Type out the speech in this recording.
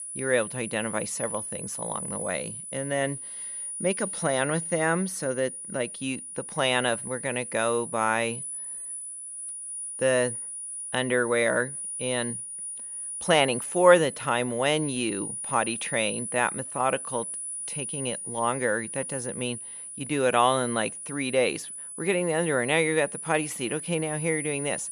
you're able to identify several things along the way and then make a plan with them so that like you the plan of we're going to go by the underwear and planning for the time when you potty train that methodical Taking it longer. That doesn't mean you do it all in like three days. We're getting the underwear. Now you've got the potty seat. Okay, now here you're doing this.